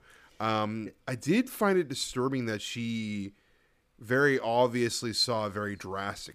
um, I did find it disturbing that she very obviously saw a very